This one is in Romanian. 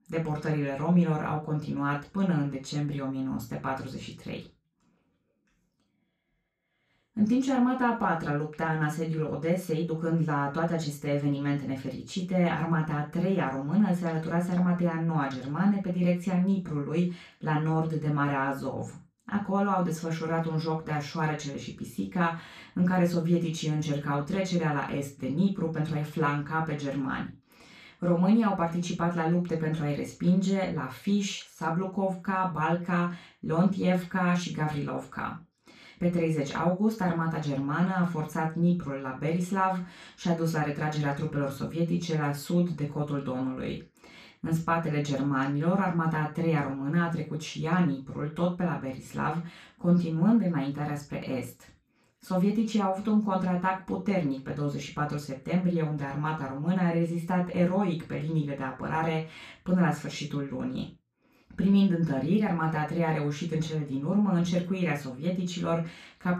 Deportările romilor au continuat până în decembrie 1943. În timp ce armata a patra lupta în asediul Odesei, ducând la toate aceste evenimente nefericite, armata a treia română se alăturase armatei a noua germane pe direcția Niprului, la nord de Marea Azov. Acolo au desfășurat un joc de așoarecele și pisica, în care sovieticii încercau trecerea la est de Nipru pentru a-i flanca pe germani. Românii au participat la lupte pentru a-i respinge la Fiș, Sablukovka, Balca, Lontievka și Gavrilovka. Pe 30 august, armata germană a forțat Niprul la Berislav și a dus la retragerea trupelor sovietice la sud de cotul Donului. În spatele germanilor, armata a treia română a trecut și ea Niprul, tot pe la Berislav, continuând înaintarea spre est. Sovieticii au avut un contraatac puternic pe 24 septembrie, unde armata română a rezistat eroic pe liniile de apărare până la sfârșitul lunii. Primind întăriri, armata a III a reușit în cele din urmă încercuirea sovieticilor,